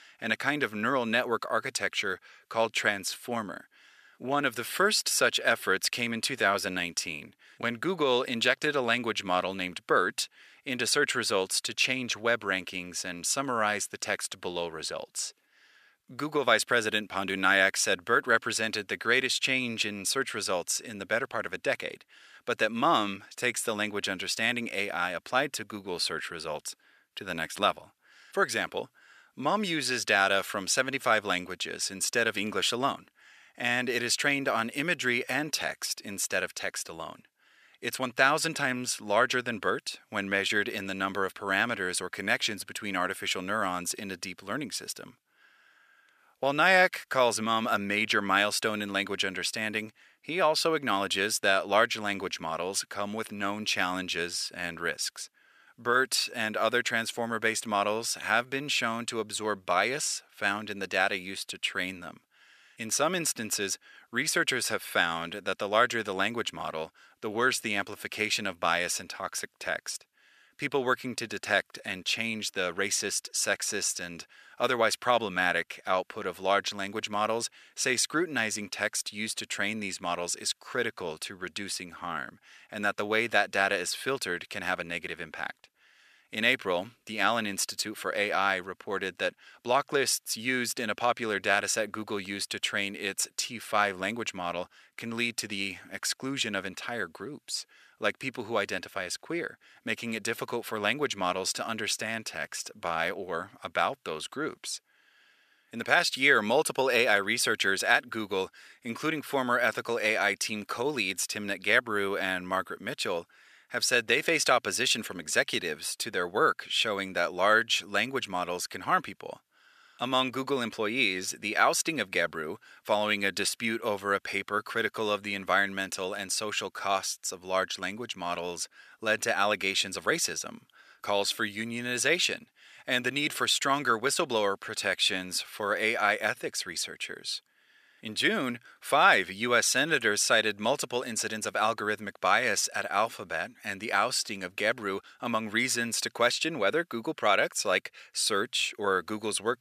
and a kind of neural network architecture called Transformer. One of the first such efforts came in 2019, when Google injected a language model named BERT into search results to change web rankings and summarize the text below results. Google Vice President Pandu Nayak said BERT represented the greatest change in search results in the better part of a decade, but that MUM takes the language understanding AI applied to Google search results to the next level. For example, MUM uses data from 75 languages instead of English alone. And it is trained on imagery and text instead of text alone. It's 1,000 times larger than BERT when measured in the number of parameters or connections between artificial neurons in a deep learning system. While Nyack calls MUM a major milestone in language understanding, he also acknowledges that large language models come with known challenges and risks. BERT and other transformer based models have been shown to absorb bias found in the data used to train them. In some instances, researchers have found that the larger the language model, the worse the amplification of bias and toxic text. People working to detect and change the racist, sexist, and otherwise problematic output of large language models say scrutinizing text used to train these models is critical to reducing harm, and that the way that data is filtered can have a negative impact. In April, the Allen Institute for AI reported that block lists used in a popular dataset Google used to train its T5 language model can lead to the exclusion of entire groups, like people who identify as queer, making it difficult for language models to understand text by or about those groups. In the past year, multiple AI researchers at Google, including former Ethical AI team co-leads Timnit Gebru and Margaret Mitchell, have said they faced opposition from executives to their work showing that large language models can harm people. Among Google employees, the ousting of Gebru following a dispute over a paper critical of the environmental and social costs of large language models led to allegations of racism, calls for unionization, and the need for stronger whistleblower protections for AI ethics researchers. In June, five U.S. Senators cited multiple incidents of algorithmic bias at Alphabet and the ousting of Gebru among reasons to question whether Google products like Search or Google's